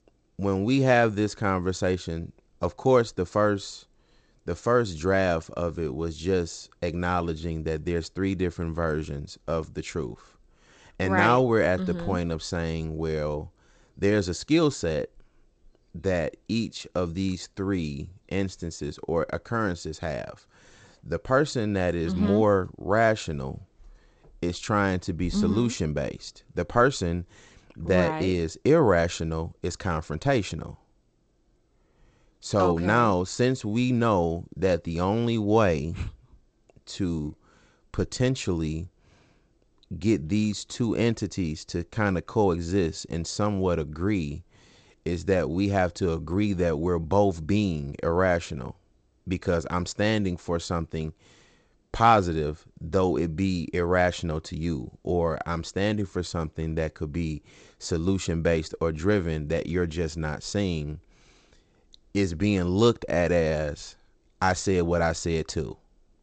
when we have this conversation, of course, the first, the first draft of it was just acknowledging that there's three different versions of the truth. And right. now we're at mm-hmm. the point of saying, well, there's a skill set that each of these three instances or occurrences have. The person that is mm-hmm. more rational is trying to be solution based, the person that right. is irrational is confrontational. So okay. now, since we know that the only way to potentially get these two entities to kind of coexist and somewhat agree is that we have to agree that we're both being irrational because I'm standing for something positive, though it be irrational to you, or I'm standing for something that could be solution based or driven that you're just not seeing. Is being looked at as I said what I said too.